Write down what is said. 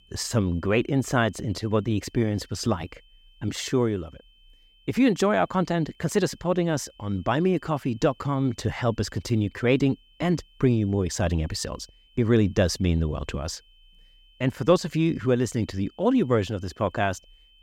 some great insights into what the experience was like. I'm sure you'll love it. If you enjoy our content, consider supporting us on buymeacoffee.com to help us continue creating and bring you more exciting episodes. It really does mean the world to us. And for those of you who are listening to the audio version of this podcast,